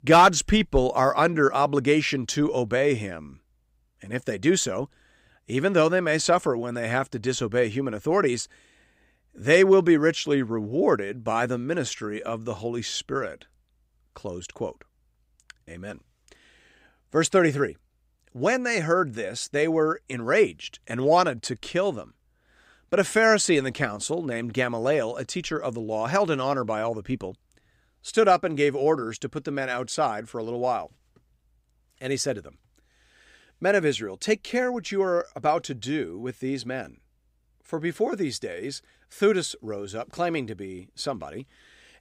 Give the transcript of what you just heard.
God's people are under obligation to obey him. And if they do so, even though they may suffer when they have to disobey human authorities, they will be richly rewarded by the ministry of the Holy Spirit. Closed quote, Amen. Verse thirty-three. When they heard this, they were enraged and wanted to kill them. But a Pharisee in the council, named Gamaliel, a teacher of the law, held in honor by all the people, stood up and gave orders to put the men outside for a little while. And he said to them, "Men of Israel, take care what you are about to do with these men." For before these days, Thutis rose up, claiming to be somebody,